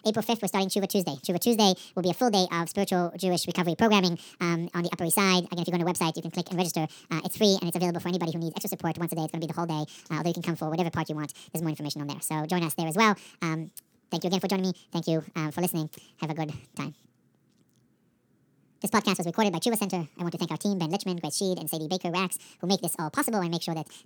April 5th, we're starting Shuvah Tuesday. Shuvah Tuesday will be a full day of spiritual Jewish recovery programming um, on the Upper East Side. Again, if you go on the website, you can click and register. Uh, it's free, and it's available for anybody who needs extra support once a day. It's going to be the whole day, uh, although you can come for whatever part you want. There's more information on there. So join us there as well. Um, Thank you again for joining me. Thank you um, for listening. Have a good time. This podcast was recorded by Chuva Center. I want to thank our team, Ben Lichman, Grace Sheed, and Sadie Baker Rax, who make this all possible and make sure that